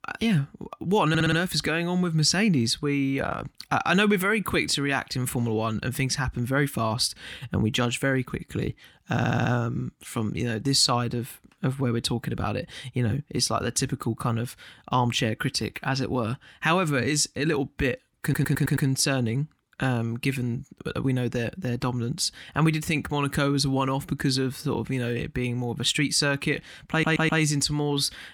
yeah what on earth is going on with mercedes we uh, i know we're very quick to react in formula one and things happen very fast and we judge very quickly um, from you know this side of of where we're talking about it you know it's like the typical kind of armchair critic as it were however it is a little bit concerning um, given uh, we know their their dominance, and we did think Monaco was a one off because of sort of you know it being more of a street circuit, plays into Moore's uh,